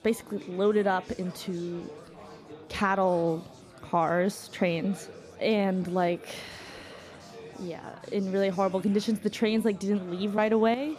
basically loaded up into cattle cars, trains and like yeah in really horrible conditions the trains like didn't leave right away